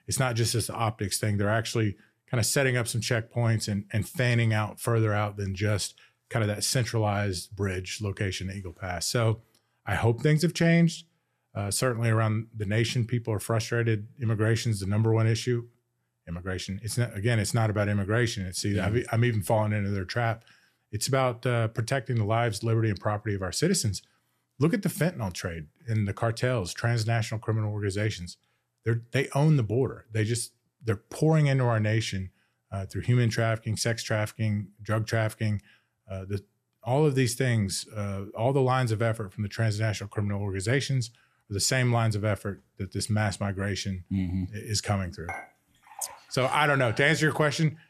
It's not just this optics thing. They're actually kind of setting up some checkpoints and, and fanning out further out than just kind of that centralized bridge location, Eagle Pass. So I hope things have changed. Uh, certainly around the nation, people are frustrated. Immigration is the number one issue. Immigration. It's not, again. It's not about immigration. See, mm-hmm. I'm even falling into their trap. It's about uh, protecting the lives, liberty, and property of our citizens. Look at the fentanyl trade and the cartels, transnational criminal organizations. They're, they own the border. They just—they're pouring into our nation uh, through human trafficking, sex trafficking, drug trafficking. Uh, the, all of these things, uh, all the lines of effort from the transnational criminal organizations, are the same lines of effort that this mass migration mm-hmm. is coming through. So I don't know. To answer your question,